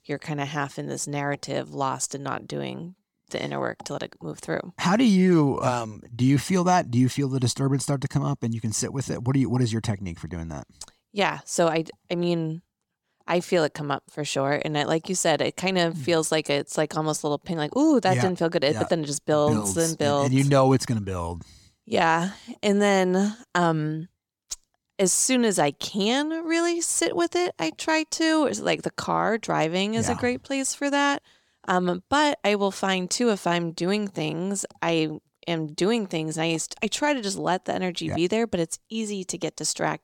you're kind of half in this narrative lost and not doing the inner work to let it move through How do you um, do you feel that do you feel the disturbance start to come up and you can sit with it what do you? what is your technique for doing that Yeah so I I mean I feel it come up for sure. And I, like you said, it kind of feels like it's like almost a little ping, Like, ooh, that yeah, didn't feel good. Yeah. It. But then it just builds, builds and builds. And you know it's going to build. Yeah. And then um, as soon as I can really sit with it, I try to. It's like the car, driving is yeah. a great place for that. Um, but I will find, too, if I'm doing things, I am doing things and i used i try to just let the energy yeah. be there but it's easy to get